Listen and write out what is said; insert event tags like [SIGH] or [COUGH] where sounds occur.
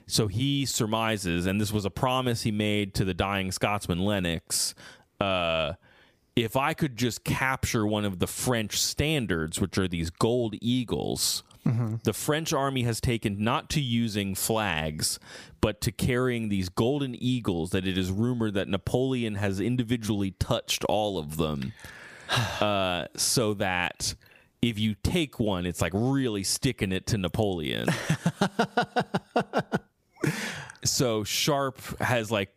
So mm-hmm. he surmises, and this was a promise he made to the dying Scotsman Lennox uh, if I could just capture one of the French standards, which are these gold eagles, mm-hmm. the French army has taken not to using flags. But to carrying these golden eagles, that it is rumored that Napoleon has individually touched all of them, uh, so that if you take one, it's like really sticking it to Napoleon. [LAUGHS] So Sharp has like